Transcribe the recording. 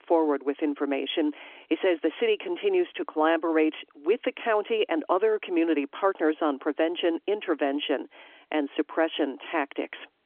forward with information. He says the city continues to collaborate with the county and other community partners on prevention, intervention, and suppression tactics.